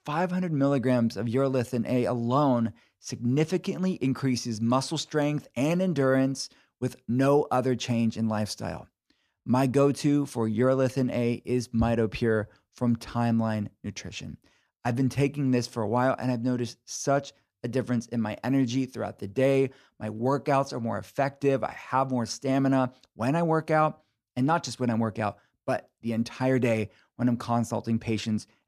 500 milligrams of Urolithin A alone significantly increases muscle strength and endurance with no other change in lifestyle. My go-to for Urolithin A is Mitopure from Timeline Nutrition. I've been taking this for a while, and I've noticed such a difference in my energy throughout the day. My workouts are more effective. I have more stamina when I work out, and not just when I work out. But the entire day when I'm consulting patients